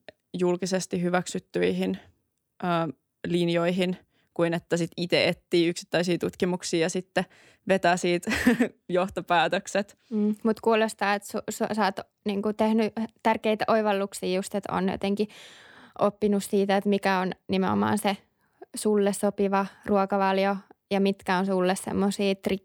julkisesti hyväksyttyihin äh, linjoihin, kuin että sitten itse etsii yksittäisiä tutkimuksia ja sitten vetää siitä johtopäätökset. Mm. Mutta kuulostaa, että su- su- saat... Niin kuin tehnyt tärkeitä oivalluksia, just, että on jotenkin oppinut siitä, että mikä on nimenomaan se sulle sopiva ruokavalio ja mitkä on sulle semmoisia